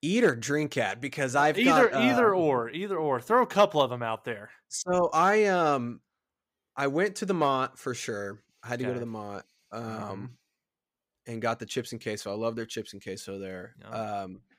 Eat or drink at, because I've either got, either um, or either or throw a couple of them out there. So I um I went to the mott for sure. I had okay. to go to the mott um mm-hmm. and got the chips and queso. I love their chips and queso there. No. Um